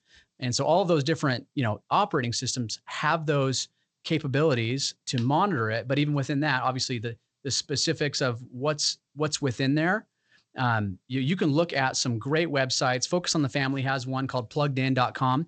And so all of those different, you know, operating systems have those capabilities to monitor it. But even within that, obviously, the, the specifics of what's what's within there, um, you, you can look at some great websites. Focus on the family has one called pluggedin.com. Mm-hmm.